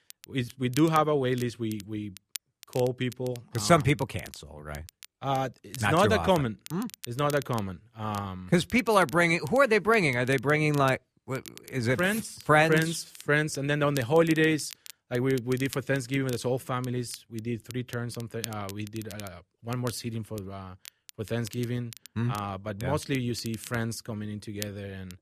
we, we do have a wait list we, we call people Because um, some people cancel right uh, it's, not not that hmm? it's not that common it's um, not that common because people are bringing who are they bringing are they bringing like is it friends f- friends? friends friends and then on the holidays like we, we did for Thanksgiving, there's all families. We did three turns on something. Uh, we did uh, one more seating for uh, for Thanksgiving. Mm-hmm. Uh, but yeah. mostly you see friends coming in together and